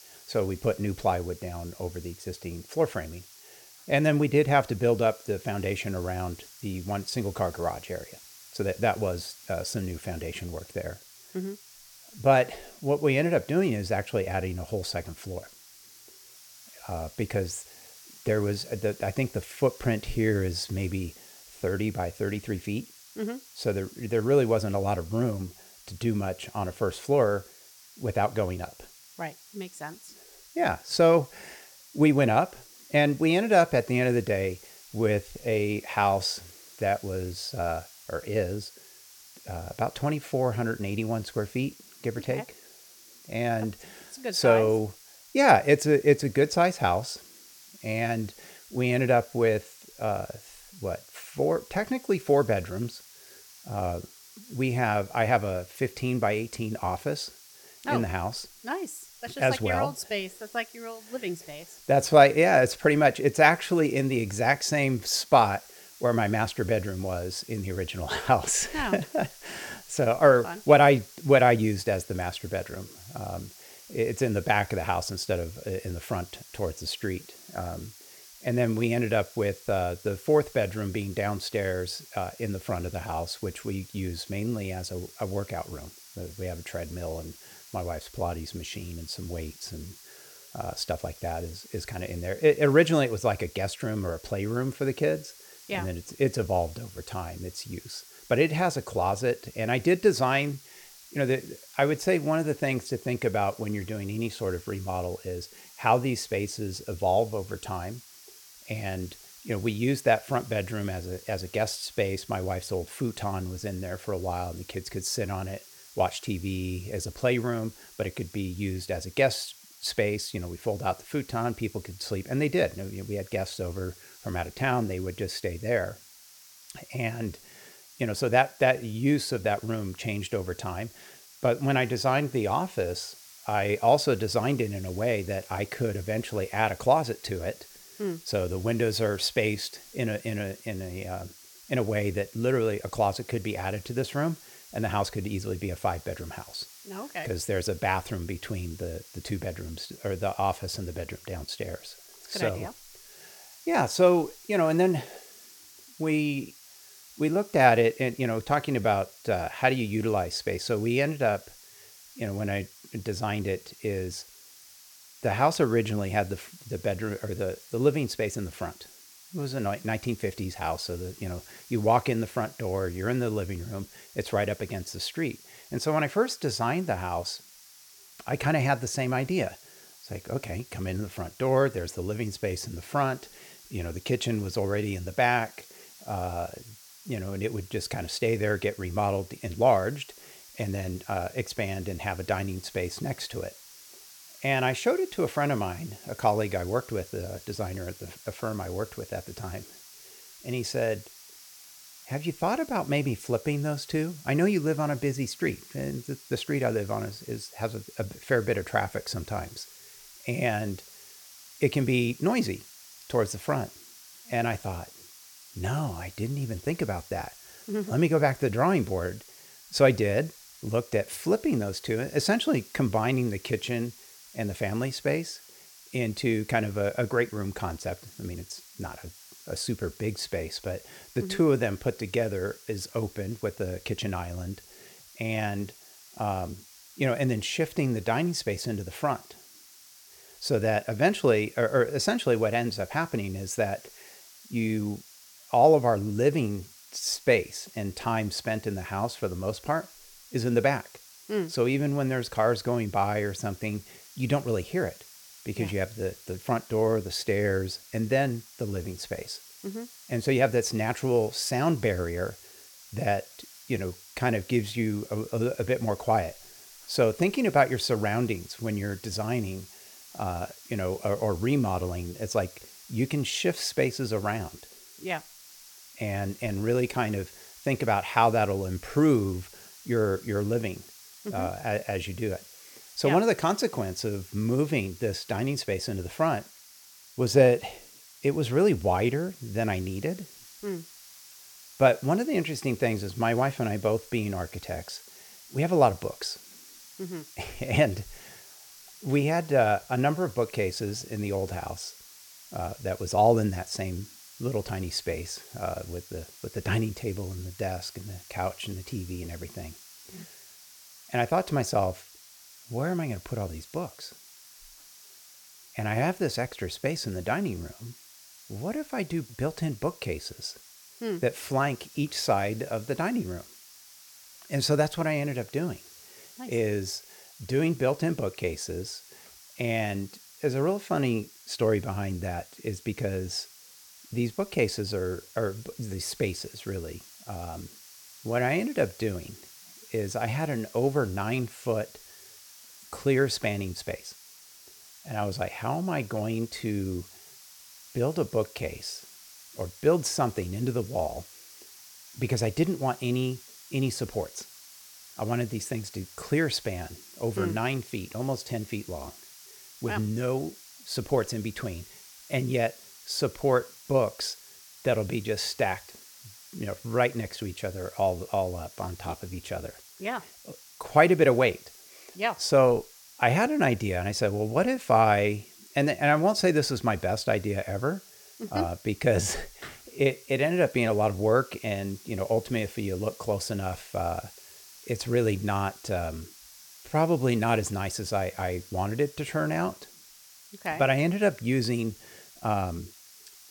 So we put new plywood down over the existing floor framing. And then we did have to build up the foundation around the one single car garage area. So that, that was uh, some new foundation work there. Mm-hmm. But what we ended up doing is actually adding a whole second floor uh, because there was a, the, i think the footprint here is maybe 30 by 33 feet mm-hmm. so there, there really wasn't a lot of room to do much on a first floor without going up right that makes sense yeah so we went up and we ended up at the end of the day with a house that was uh, or is uh, about 2481 square feet give okay. or take and so size. yeah it's a it's a good size house and we ended up with uh th- what four technically four bedrooms. Uh we have I have a 15 by 18 office oh, in the house. Nice. That's just as like well. your old space. That's like your old living space. That's why, yeah, it's pretty much it's actually in the exact same spot where my master bedroom was in the original house. Yeah. so or what I what I used as the master bedroom. Um, it's in the back of the house instead of in the front towards the street. Um, and then we ended up with uh, the fourth bedroom being downstairs uh, in the front of the house, which we use mainly as a, a workout room. We have a treadmill and my wife's Pilates machine and some weights and uh, stuff like that is is kind of in there. It, originally, it was like a guest room or a playroom for the kids. Yeah. And then it's, it's evolved over time, its use. But it has a closet, and I did design. You know, the I would say one of the things to think about when you're doing any sort of remodel is how these spaces evolve over time. And, you know, we used that front bedroom as a as a guest space. My wife's old futon was in there for a while, and the kids could sit on it, watch TV as a playroom, but it could be used as a guest space. You know, we fold out the futon, people could sleep, and they did. You know, we had guests over from out of town, they would just stay there. And you know, so that that use of that room changed over time, but when I designed the office, I also designed it in a way that I could eventually add a closet to it. Mm. So the windows are spaced in a in a in a uh, in a way that literally a closet could be added to this room, and the house could easily be a five bedroom house. Okay, because there's a bathroom between the the two bedrooms or the office and the bedroom downstairs. That's good so, idea. Yeah. So you know, and then we. We looked at it, and you know, talking about uh, how do you utilize space. So we ended up, you know, when I designed it, is the house originally had the, the bedroom or the, the living space in the front. It was a nineteen fifties house, so the, you know, you walk in the front door, you're in the living room. It's right up against the street. And so when I first designed the house, I kind of had the same idea. It's like, okay, come in the front door. There's the living space in the front. You know, the kitchen was already in the back. Uh, you know and it would just kind of stay there, get remodeled, enlarged, and then uh, expand and have a dining space next to it. And I showed it to a friend of mine, a colleague I worked with, a designer at the f- a firm I worked with at the time, and he said, "Have you thought about maybe flipping those two? I know you live on a busy street, and the, the street I live on is, is has a, a fair bit of traffic sometimes, and it can be noisy towards the front. And I thought. No, I didn't even think about that. Mm-hmm. Let me go back to the drawing board. So I did, looked at flipping those two, essentially combining the kitchen and the family space into kind of a, a great room concept. I mean, it's not a, a super big space, but the mm-hmm. two of them put together is open with the kitchen island and, um, you know, and then shifting the dining space into the front. So that eventually, or, or essentially what ends up happening is that you, all of our living space and time spent in the house for the most part is in the back. Mm. so even when there's cars going by or something, you don't really hear it because yeah. you have the the front door, the stairs, and then the living space mm-hmm. And so you have this natural sound barrier that you know kind of gives you a, a, a bit more quiet. So thinking about your surroundings when you're designing uh, you know or, or remodeling, it's like you can shift spaces around yeah. And, and really kind of think about how that'll improve your, your living mm-hmm. uh, as you do it. So, yeah. one of the consequences of moving this dining space into the front was that it was really wider than I needed. Mm. But one of the interesting things is my wife and I, both being architects, we have a lot of books. Mm-hmm. and we had uh, a number of bookcases in the old house uh, that was all in that same little tiny space uh, with the with the dining table and the desk and the couch and the tv and everything and i thought to myself where am i going to put all these books and i have this extra space in the dining room what if i do built-in bookcases hmm. that flank each side of the dining room and so that's what i ended up doing nice. is doing built-in bookcases and there's a real funny story behind that is because these bookcases are, are the spaces really um, what i ended up doing is i had an over nine foot clear spanning space and i was like how am i going to build a bookcase or build something into the wall because i didn't want any any supports i wanted these things to clear span over hmm. nine feet almost 10 feet long with wow. no supports in between and yet support Books that'll be just stacked, you know, right next to each other, all all up on top of each other. Yeah, quite a bit of weight. Yeah. So I had an idea, and I said, "Well, what if I?" And and I won't say this is my best idea ever, mm-hmm. uh, because it it ended up being a lot of work. And you know, ultimately, if you look close enough, uh, it's really not um, probably not as nice as I, I wanted it to turn out. Okay. But I ended up using. um,